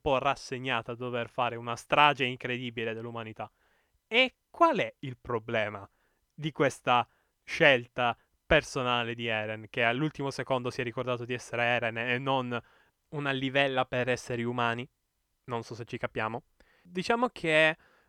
po' rassegnata a dover fare una strage incredibile dell'umanità. E qual è il problema di questa scelta? personale di Eren, che all'ultimo secondo si è ricordato di essere Eren e non una livella per esseri umani, non so se ci capiamo, diciamo che uh,